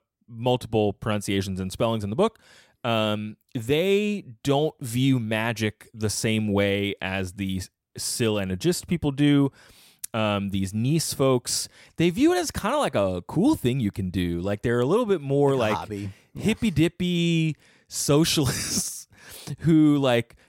multiple pronunciations and spellings in the book. Um, they don't view magic the same way as the Agist people do. Um, these nice folks they view it as kind of like a cool thing you can do. Like they're a little bit more the like hippy yeah. dippy socialists who like